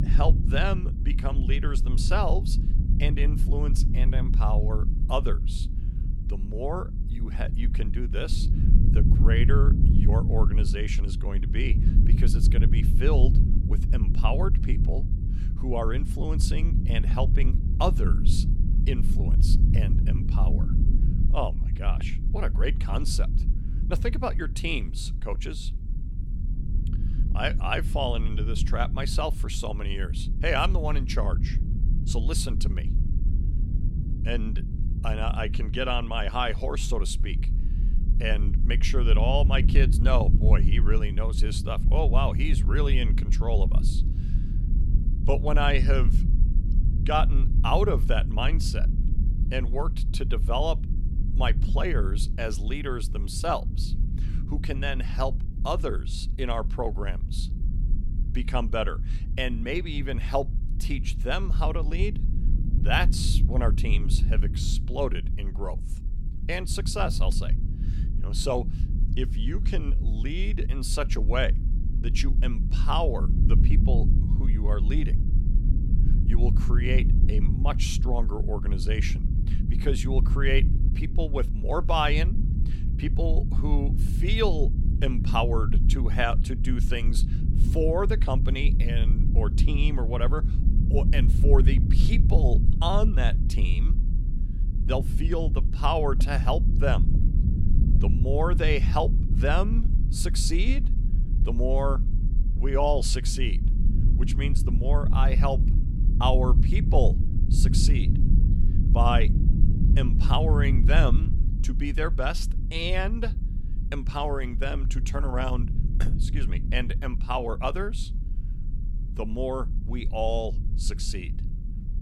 help them become leaders themselves and influence and empower others. The more you ha- you can do this, the greater your organization is going to be because it's going to be filled with empowered people who are influencing and helping others influence and empower. Oh my gosh, what a great concept. Now, think about your teams, coaches. I, I've fallen into this trap myself for so many years. Hey, I'm the one in charge, so listen to me. And, and I, I can get on my high horse, so to speak. And make sure that all my kids know, boy, he really knows his stuff. Oh, wow, he's really in control of us. But when I have gotten out of that mindset and worked to develop my players as leaders themselves, who can then help others in our programs become better and maybe even help teach them how to lead, that's when our teams have exploded in growth and success, I'll say. You know, so if you can lead in such a way that you empower the people who you are leading you will create a much stronger organization because you will create people with more buy-in people who feel empowered to, have to do things for the company and or team or whatever or, and for the people on that team they'll feel the power to help them the more they help them succeed, the more we all succeed. Which means the more I help our people succeed by empowering them to be their best and empowering them to turn around, excuse me, and empower others, the more we all succeed.